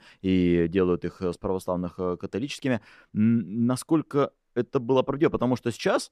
и делают их с православных католическими. Насколько это было правдиво, потому что сейчас,